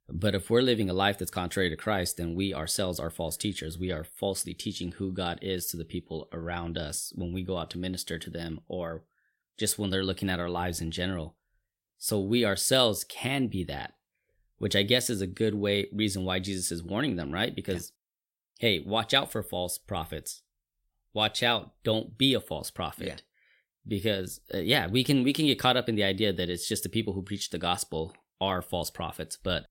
But if we're living a life that's contrary to Christ, then we ourselves are false teachers. We are falsely teaching who God is to the people around us when we go out to minister to them or just when they're looking at our lives in general so we ourselves can be that which i guess is a good way reason why jesus is warning them right because yeah. hey watch out for false prophets watch out don't be a false prophet yeah. because uh, yeah we can we can get caught up in the idea that it's just the people who preach the gospel are false prophets but